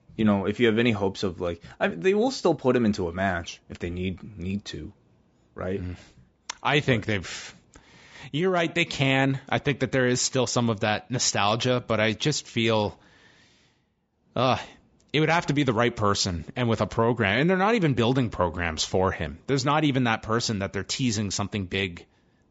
you know, if you have any hopes of like I, they will still put him into a match if they need, need to, right? Mm-hmm. I think but. they've you're right, they can. I think that there is still some of that nostalgia, but I just feel, uh, it would have to be the right person and with a program, and they're not even building programs for him. There's not even that person that they're teasing something big